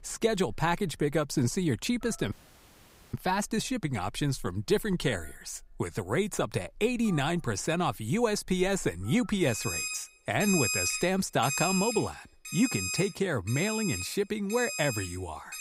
Schedule package pickups and see your cheapest and fastest shipping options from different carriers, with rates up to 89% off USPS and UPS rates. And with the Stamps.com mobile app, you can take care of mailing and shipping wherever you are.